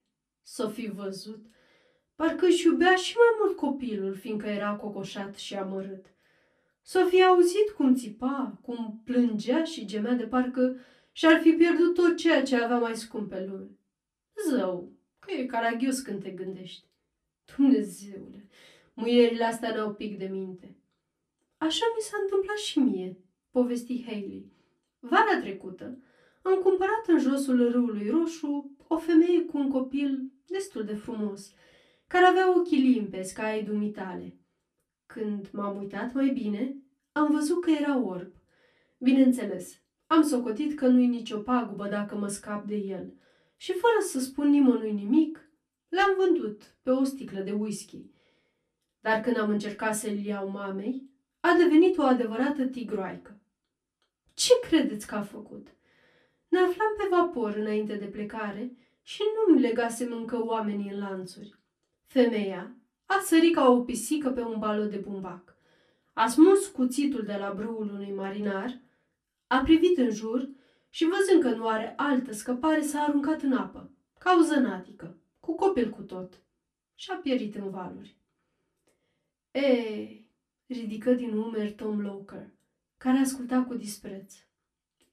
s-o fi văzut, parcă își iubea și mai mult copilul, fiindcă era cocoșat și amărât. Sofia fi auzit cum țipa, cum plângea și gemea de parcă și-ar fi pierdut tot ceea ce avea mai scump pe lume. Zău, că e caragios când te gândești. Dumnezeule, muierile astea n-au pic de minte. Așa mi s-a întâmplat și mie, povesti Hailey. Vara trecută am cumpărat în josul râului roșu o femeie cu un copil destul de frumos, care avea ochii limpezi ca ai dumitale. Când m-am uitat mai bine, am văzut că era orb. Bineînțeles, am socotit că nu-i nicio pagubă dacă mă scap de el și fără să spun nimănui nimic, l-am vândut pe o sticlă de whisky. Dar când am încercat să-l iau mamei, a devenit o adevărată tigroaică. Ce credeți că a făcut? Ne aflam pe vapor înainte de plecare și nu-mi legasem încă oamenii în lanțuri. Femeia a sărit ca o pisică pe un balot de bumbac. A smuls cuțitul de la brâul unui marinar, a privit în jur și, văzând că nu are altă scăpare, s-a aruncat în apă, ca o zanatică, cu copil cu tot, și a pierit în valuri. E, ridică din umer Tom Loker, care asculta cu dispreț: